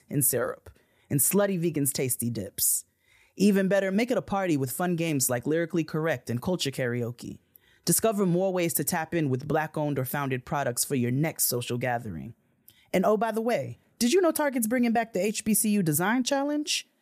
and syrup, and slutty vegan's tasty dips. Even better, make it a party with fun games like lyrically correct and culture karaoke. Discover more ways to tap in with black-owned or founded products for your next social gathering and oh by the way did you know target's bringing back the hbcu design challenge